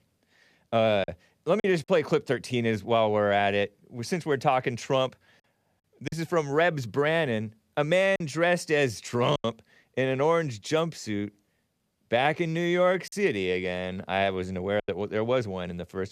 Uh, let me just play clip 13 as, while we're at it. Since we're talking Trump, this is from Rebs Brannan, a man dressed as Trump in an orange jumpsuit back in New York City again. I wasn't aware that well, there was one in the